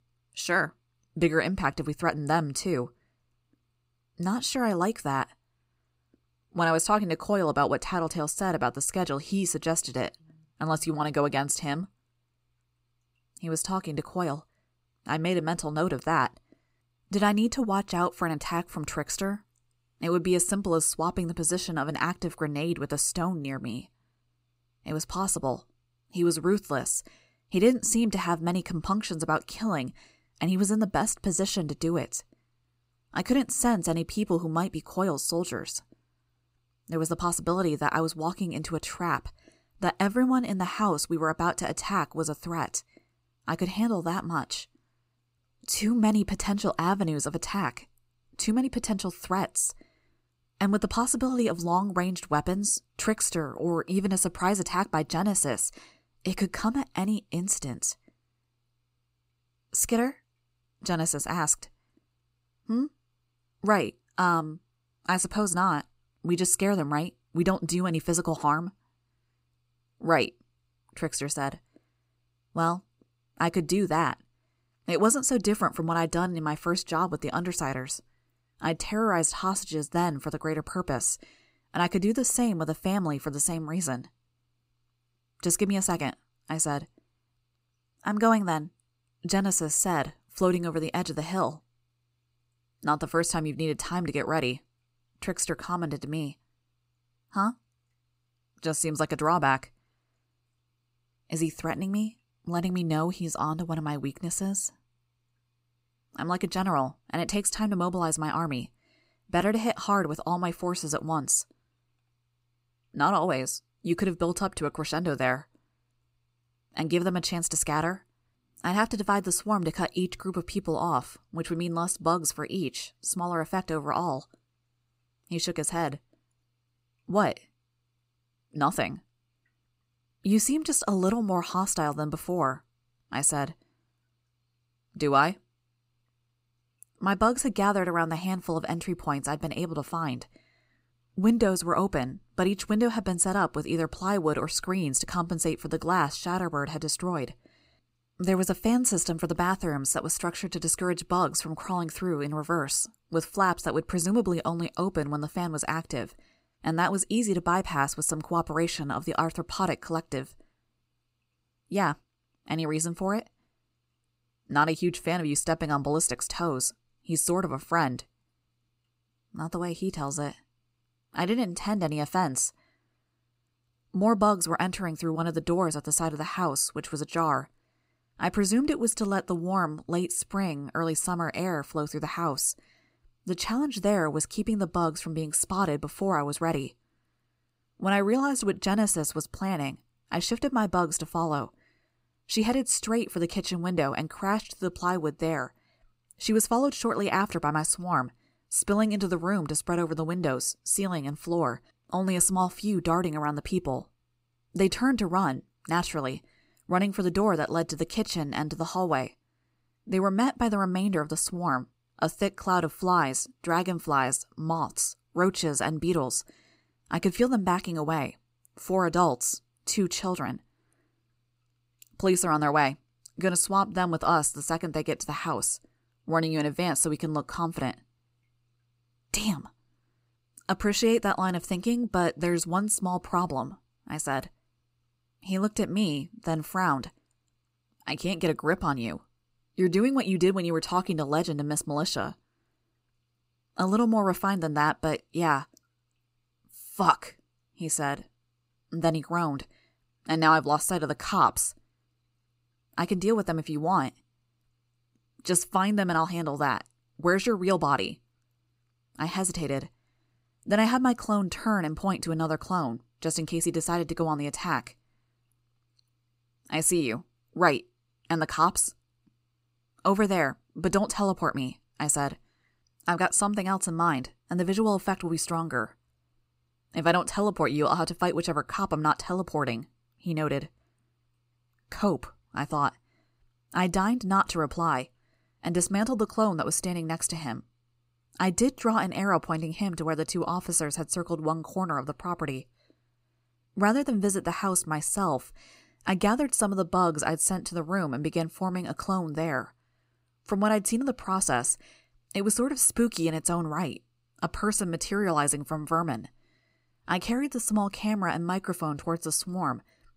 Sure. Bigger impact if we threaten them, too. Not sure I like that. When I was talking to Coyle about what Tattletale said about the schedule, he suggested it. Unless you want to go against him? He was talking to Coyle. I made a mental note of that. Did I need to watch out for an attack from Trickster? It would be as simple as swapping the position of an active grenade with a stone near me. It was possible. He was ruthless. He didn't seem to have many compunctions about killing, and he was in the best position to do it. I couldn't sense any people who might be COIL's soldiers. There was the possibility that I was walking into a trap, that everyone in the house we were about to attack was a threat. I could handle that much. Too many potential avenues of attack, too many potential threats. And with the possibility of long ranged weapons, trickster, or even a surprise attack by Genesis, it could come at any instant. Skitter? Genesis asked. Hmm? Right, um, I suppose not. We just scare them, right? We don't do any physical harm? Right, Trickster said. Well, I could do that. It wasn't so different from what I'd done in my first job with the Undersiders. I'd terrorized hostages then for the greater purpose, and I could do the same with a family for the same reason just give me a second i said i'm going then genesis said floating over the edge of the hill not the first time you've needed time to get ready trickster commented to me huh just seems like a drawback is he threatening me letting me know he's on to one of my weaknesses i'm like a general and it takes time to mobilize my army better to hit hard with all my forces at once not always you could have built up to a crescendo there. And give them a chance to scatter? I'd have to divide the swarm to cut each group of people off, which would mean less bugs for each, smaller effect overall. He shook his head. What? Nothing. You seem just a little more hostile than before, I said. Do I? My bugs had gathered around the handful of entry points I'd been able to find. Windows were open. But each window had been set up with either plywood or screens to compensate for the glass Shatterbird had destroyed. There was a fan system for the bathrooms that was structured to discourage bugs from crawling through in reverse, with flaps that would presumably only open when the fan was active, and that was easy to bypass with some cooperation of the arthropodic collective. Yeah. Any reason for it? Not a huge fan of you stepping on Ballistic's toes. He's sort of a friend. Not the way he tells it. I didn't intend any offense. More bugs were entering through one of the doors at the side of the house, which was ajar. I presumed it was to let the warm, late spring, early summer air flow through the house. The challenge there was keeping the bugs from being spotted before I was ready. When I realized what Genesis was planning, I shifted my bugs to follow. She headed straight for the kitchen window and crashed through the plywood there. She was followed shortly after by my swarm. Spilling into the room to spread over the windows, ceiling, and floor, only a small few darting around the people. They turned to run, naturally, running for the door that led to the kitchen and to the hallway. They were met by the remainder of the swarm, a thick cloud of flies, dragonflies, moths, roaches, and beetles. I could feel them backing away. Four adults, two children. Police are on their way, gonna swap them with us the second they get to the house, warning you in advance so we can look confident. Damn. Appreciate that line of thinking, but there's one small problem, I said. He looked at me, then frowned. I can't get a grip on you. You're doing what you did when you were talking to Legend and Miss Militia. A little more refined than that, but yeah. Fuck, he said. Then he groaned. And now I've lost sight of the cops. I can deal with them if you want. Just find them and I'll handle that. Where's your real body? I hesitated then I had my clone turn and point to another clone just in case he decided to go on the attack I see you right and the cops over there but don't teleport me I said i've got something else in mind and the visual effect will be stronger if i don't teleport you i'll have to fight whichever cop i'm not teleporting he noted cope i thought i dined not to reply and dismantled the clone that was standing next to him I did draw an arrow pointing him to where the two officers had circled one corner of the property. Rather than visit the house myself, I gathered some of the bugs I'd sent to the room and began forming a clone there. From what I'd seen in the process, it was sort of spooky in its own right a person materializing from vermin. I carried the small camera and microphone towards the swarm,